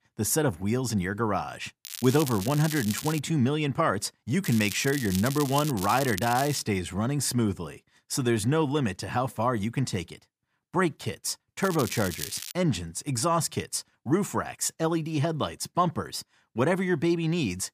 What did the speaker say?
the set of wheels in your garage. With over 122 million parts, you can make sure your number one ride or die stays running smoothly, so there's no limit to how far you can take it. Brake kits, turbochargers, engines, exhaust kits, roof racks, LED headlights, bumpers, whatever your baby needs,